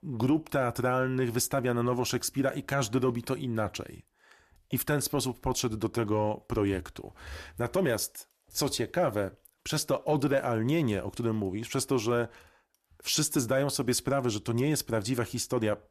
grup teatralnych wystawia na nowo Szekspira i każdy robi to inaczej. I w ten sposób podszedł do tego projektu. Natomiast, co ciekawe, przez to odrealnienie, o którym mówisz, przez to, że. Wszyscy zdają sobie sprawę, że to nie jest prawdziwa historia,